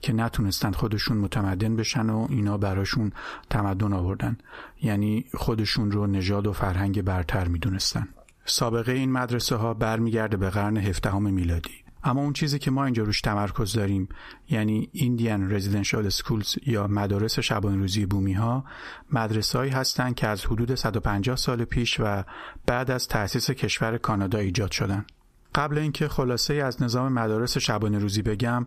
که نتونستند خودشون متمدن بشن و اینا براشون تمدن آوردن یعنی خودشون رو نژاد و فرهنگ برتر میدونستن سابقه این مدرسه ها برمیگرده به قرن 17 میلادی اما اون چیزی که ما اینجا روش تمرکز داریم یعنی ایندین رزیدنشال سکولز یا مدارس شبان روزی بومی ها هستند که از حدود 150 سال پیش و بعد از تأسیس کشور کانادا ایجاد شدند. قبل اینکه خلاصه ای از نظام مدارس شبانه روزی بگم،